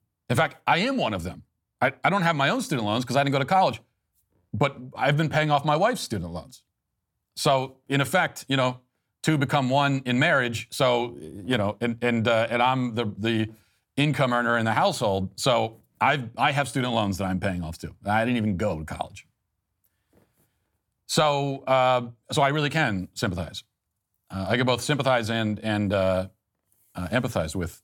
In fact, I am one of them. I, I don't have my own student loans because I didn't go to college. But I've been paying off my wife's student loans. So, in effect, you know, two become one in marriage. So, you know, and, and, uh, and I'm the, the income earner in the household. So, I've, I have student loans that I'm paying off too. I didn't even go to college. So, uh, so I really can sympathize. Uh, I can both sympathize and, and uh, uh, empathize with,